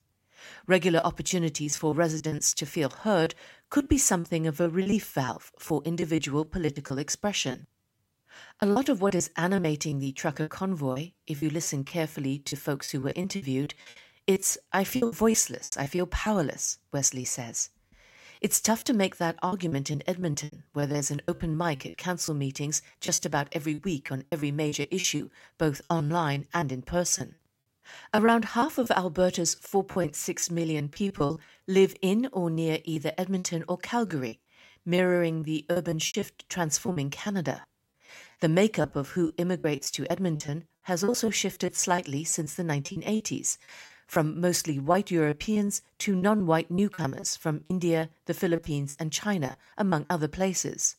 Regular opportunities for residents to feel heard could be something of a relief valve for individual political expression. A lot of what is animating the trucker convoy, if you listen carefully to folks who were interviewed, it's, I feel voiceless, I feel powerless, Wesley says. It's tough to make that argument in Edmonton, where there's an open mic at council meetings just about every week on every major issue, both online and in person. Around half of Alberta's 4.6 million people live in or near either Edmonton or Calgary, mirroring the urban shift transforming Canada. The makeup of who immigrates to Edmonton has also shifted slightly since the 1980s. From mostly white Europeans to non white newcomers from India, the Philippines, and China, among other places.